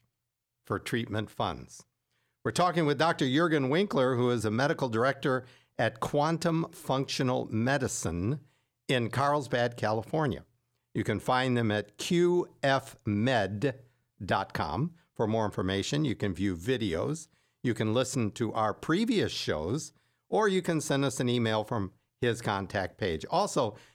for treatment funds. We're talking with Dr. Jurgen Winkler, who is a medical director. At Quantum Functional Medicine in Carlsbad, California. You can find them at qfmed.com. For more information, you can view videos, you can listen to our previous shows, or you can send us an email from his contact page. Also,